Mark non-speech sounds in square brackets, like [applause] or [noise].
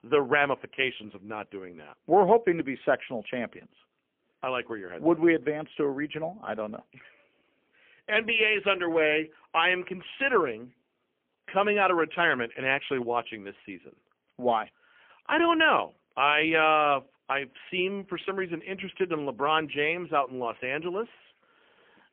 the ramifications of not doing that. We're hoping to be sectional champions. I like where your head's at. Would on. we advance to a regional? I don't know. [laughs] NBA's underway. I am considering coming out of retirement and actually watching this season. Why? I don't know. I. Uh, I've seemed for some reason interested in LeBron James out in Los Angeles.